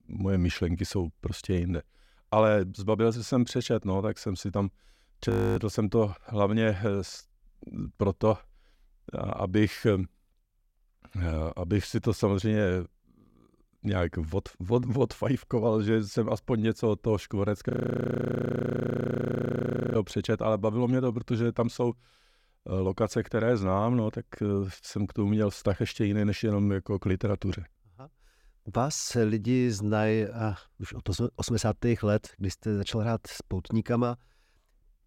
moje myšlenky jsou prostě jinde ale zbavil se jsem přečet, no, tak jsem si tam, četl jsem to hlavně proto, abych, abych si to samozřejmě nějak vod že jsem aspoň něco od toho škvoreckého přečet, ale bavilo mě to, protože tam jsou lokace, které znám, no, tak jsem k tomu měl vztah ještě jiný, než jenom jako k literatuře. Vás lidi znají už od 80. let, když jste začal hrát s poutníkama,